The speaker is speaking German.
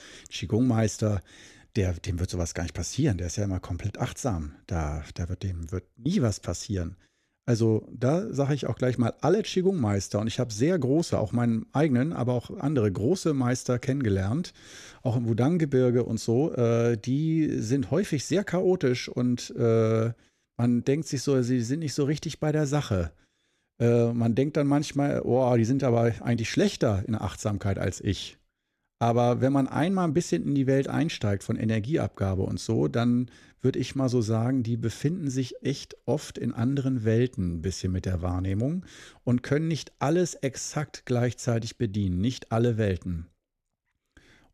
qigong meister dem wird sowas gar nicht passieren. Der ist ja immer komplett achtsam. Da der wird dem wird nie was passieren. Also da sage ich auch gleich mal, alle qigong meister und ich habe sehr große, auch meinen eigenen, aber auch andere große Meister kennengelernt, auch im Wudanggebirge und so, äh, die sind häufig sehr chaotisch und äh, man denkt sich so, sie sind nicht so richtig bei der Sache. Man denkt dann manchmal, oh, die sind aber eigentlich schlechter in der Achtsamkeit als ich. Aber wenn man einmal ein bisschen in die Welt einsteigt, von Energieabgabe und so, dann würde ich mal so sagen, die befinden sich echt oft in anderen Welten, ein bisschen mit der Wahrnehmung und können nicht alles exakt gleichzeitig bedienen, nicht alle Welten.